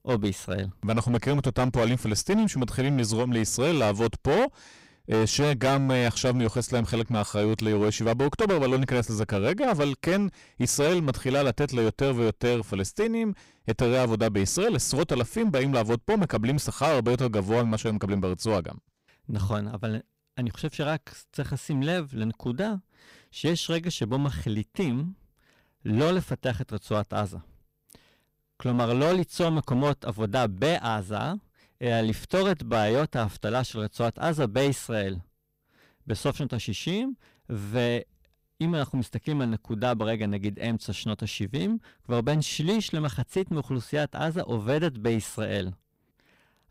או בישראל. ואנחנו מכירים את אותם פועלים פלסטינים שמתחילים לזרום לישראל, לעבוד פה, שגם עכשיו מיוחס להם חלק מהאחריות לאירועי 7 באוקטובר, אבל לא ניכנס לזה כרגע, אבל כן, ישראל מתחילה לתת ליותר ויותר פלסטינים היתרי עבודה בישראל. עשרות אלפים באים לעבוד פה, מקבלים שכר הרבה יותר גבוה ממה שהם מקבלים ברצועה גם. נכון, אבל... אני חושב שרק צריך לשים לב לנקודה שיש רגע שבו מחליטים לא לפתח את רצועת עזה. כלומר, לא ליצור מקומות עבודה בעזה, אלא לפתור את בעיות האבטלה של רצועת עזה בישראל בסוף שנות ה-60, ואם אנחנו מסתכלים על נקודה ברגע, נגיד, אמצע שנות ה-70, כבר בין שליש למחצית מאוכלוסיית עזה עובדת בישראל.